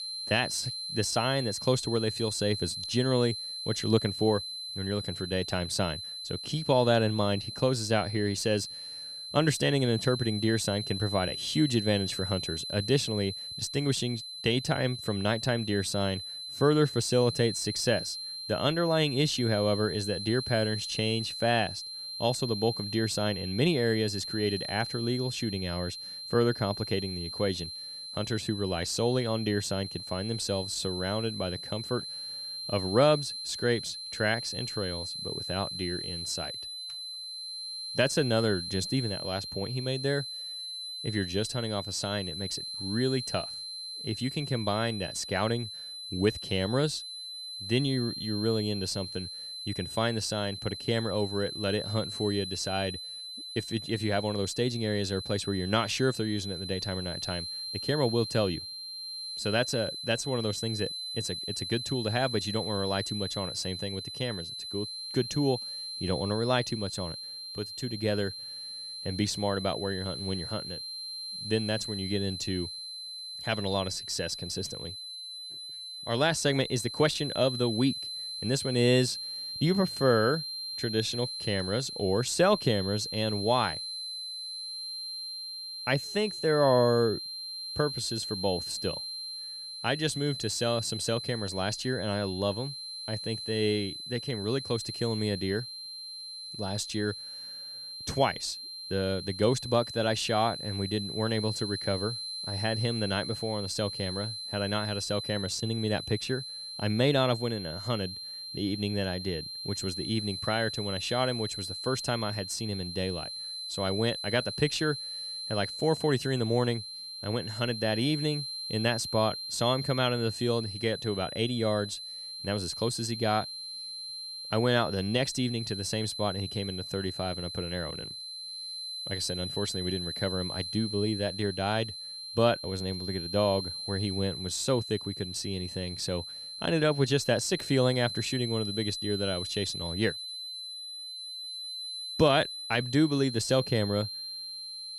That's the sign that's close to where they feel safe is generally what you're looking for when you're looking for a daytime sign. So keep all that in mind. He closes out here. He says, understanding and interpreting deer sign can provide a huge advantage for hunters. Additionally, distinguishing daytime from nighttime deer sign further facilitates success. The underlying issue, however, is that deer patterns change fast. Also, the bulk of deer sign in many areas is created after legal shooting hours, further complicating the equation hunters who rely solely on deer sign can find themselves surrounded by the comfort of rubs, scrapes, tracks and trails but without deer in sight. That's another just even that last point he made there. If you're just hunting off a sign it makes it really tough. If you can combine that scouting with cameras then you you're really into something. You can find the sign, put a camera over it, let it hunt for you decide if it, if you have one of those staging areas or a place where you're not sure if they're using it in the daytime or nighttime, the camera will tell you. So that's a that's one of those things that it's a it's a good tool to have, but you don't want to rely too much on it. Same thing with the cameras; it's a good cool, good tool. You don't want to rely too much on it. Put the two together, and be smart about where you're hunting when you're hunting it. Then that's when you get into having a lot of success consistently. Our last segment is the question of the week, and this one is: Do you prefer? traditional cameras or cell cameras and why I think there are purposes for both still I just moved to sell some cell cameras last year and I love them I think they they came really close to killing me a deer last year twice the the ghost buck that I shot and we didn't weren't able to recover I had him the night before on the cell camera had I not had a cell camera sending me that picture I may not have went in and hunted the evening that I did, which was the evening prior to when I shot him, which was the first time I had seen him in daylight. So I went, I got the picture at like 4:43 in the morning. I went and hunted that evening in that spot, saw him come out into the field. He got to about 80 yards, and that was as close as he got. I went out the next evening to the same spot, and he came into 35, and I put an arrow in him. Like I said, unfortunately, we didn't recover him. I do believe that deer died, but I wasn't able to get a dog. Where he went it was so thick we couldn't see anything. So. I ended up with just that sick feeling after shooting one of the biggest deer that I was chasing all year. But I do believe the cell camera